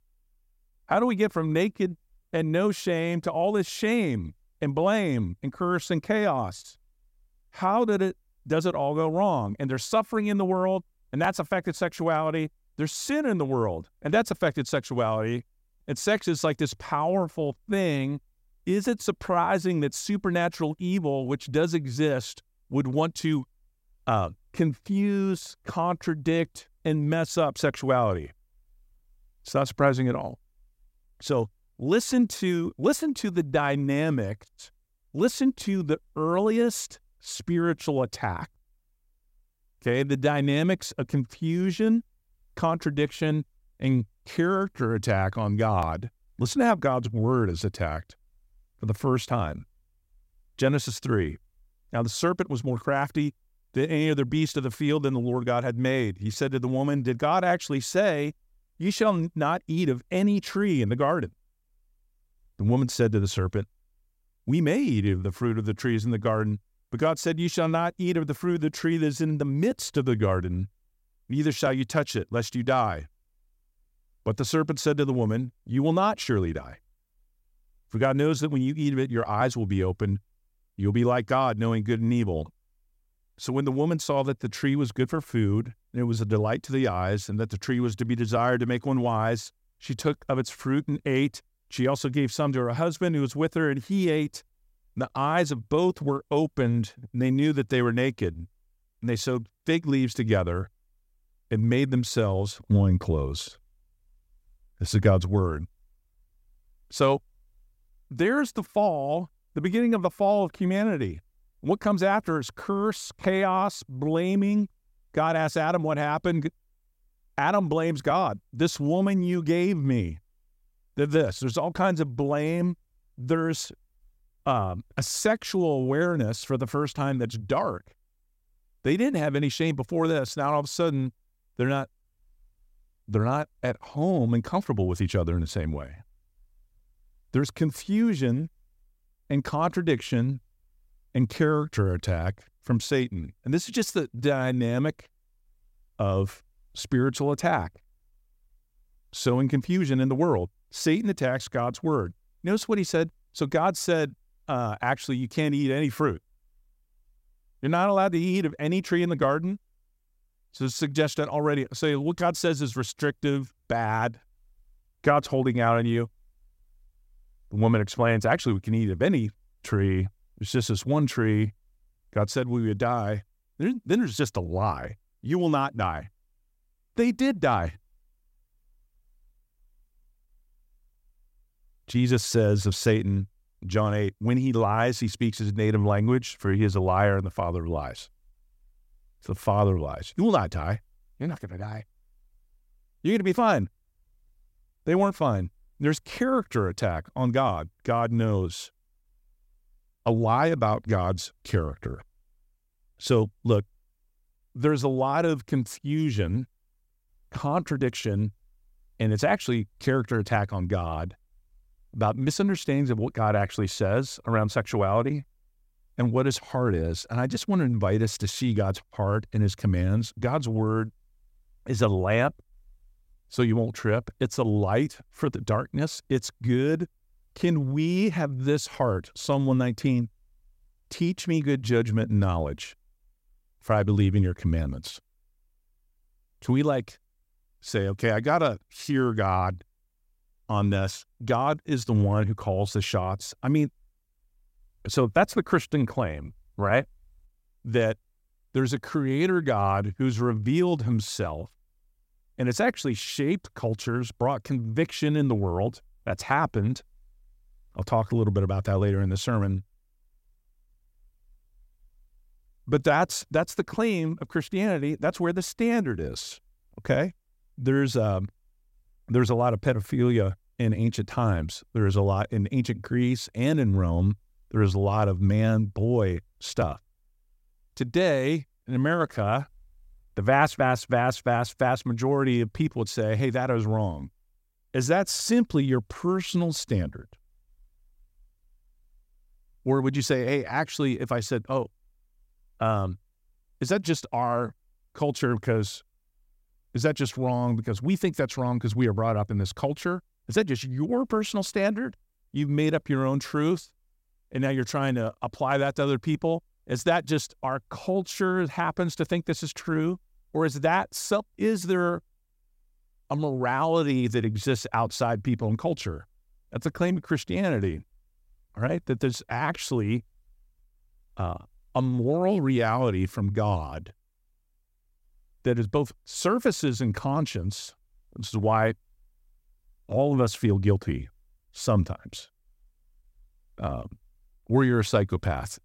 How do we get from naked and no shame to all this shame and blame and curse and chaos? How did it does it all go wrong and there's suffering in the world and that's affected sexuality? there's sin in the world and that's affected sexuality and sex is like this powerful thing is it surprising that supernatural evil which does exist would want to uh, confuse contradict and mess up sexuality it's not surprising at all so listen to listen to the dynamics listen to the earliest spiritual attack okay the dynamics of confusion Contradiction and character attack on God. Listen to how God's word is attacked for the first time. Genesis 3. Now the serpent was more crafty than any other beast of the field than the Lord God had made. He said to the woman, Did God actually say, You shall not eat of any tree in the garden? The woman said to the serpent, We may eat of the fruit of the trees in the garden, but God said, You shall not eat of the fruit of the tree that is in the midst of the garden. Neither shall you touch it lest you die. But the serpent said to the woman, you will not surely die. For God knows that when you eat of it your eyes will be opened, you'll be like God knowing good and evil. So when the woman saw that the tree was good for food, and it was a delight to the eyes, and that the tree was to be desired to make one wise, she took of its fruit and ate. She also gave some to her husband who was with her and he ate. And the eyes of both were opened, and they knew that they were naked. And they sewed fig leaves together and made themselves loin clothes. This is God's word. So, there's the fall, the beginning of the fall of humanity. What comes after is curse, chaos, blaming. God asks Adam what happened. Adam blames God. This woman you gave me. did this. There's all kinds of blame. There's um, a sexual awareness for the first time. That's dark. They didn't have any shame before this. Now all of a sudden. They're not they're not at home and comfortable with each other in the same way. There's confusion and contradiction and character attack from Satan. And this is just the dynamic of spiritual attack. So in confusion in the world, Satan attacks God's word. Notice what he said. So God said, uh, actually, you can't eat any fruit. You're not allowed to eat of any tree in the garden. So suggest that already. Say so what God says is restrictive, bad. God's holding out on you. The woman explains, actually, we can eat of any tree. There's just this one tree. God said we would die. Then there's just a lie. You will not die. They did die. Jesus says of Satan, John 8, when he lies, he speaks his native language, for he is a liar and the father of lies the father lies. You will not die. You're not going to die. You're going to be fine. They weren't fine. There's character attack on God. God knows a lie about God's character. So, look, there's a lot of confusion, contradiction, and it's actually character attack on God about misunderstandings of what God actually says around sexuality. And what his heart is. And I just want to invite us to see God's heart and his commands. God's word is a lamp so you won't trip. It's a light for the darkness. It's good. Can we have this heart? Psalm 119 teach me good judgment and knowledge, for I believe in your commandments. Can we like say, okay, I got to hear God on this? God is the one who calls the shots. I mean, so that's the Christian claim, right? That there's a Creator God who's revealed Himself, and it's actually shaped cultures, brought conviction in the world. That's happened. I'll talk a little bit about that later in the sermon. But that's that's the claim of Christianity. That's where the standard is. Okay. There's a uh, there's a lot of pedophilia in ancient times. There's a lot in ancient Greece and in Rome. There is a lot of man boy stuff. Today in America, the vast, vast, vast, vast, vast majority of people would say, Hey, that is wrong. Is that simply your personal standard? Or would you say, Hey, actually, if I said, Oh, um, is that just our culture? Because is that just wrong? Because we think that's wrong because we are brought up in this culture. Is that just your personal standard? You've made up your own truth and now you're trying to apply that to other people is that just our culture happens to think this is true or is that self, is there a morality that exists outside people and culture that's a claim of christianity all right that there's actually uh, a moral reality from god that is both surfaces and conscience this is why all of us feel guilty sometimes uh, where you're a psychopath,